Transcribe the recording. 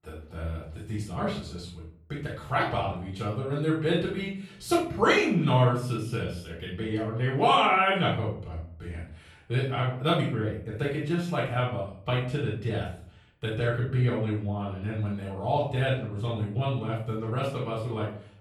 that, uh, that these narcissists would beat the crap out of each other in their bid to be supreme narcissists. There can be only one. I hope, oh, man, that'd be great if they could just like have a fight to the death. That there could be only one, and then when they were all dead and there was only one left, then the rest of us were like,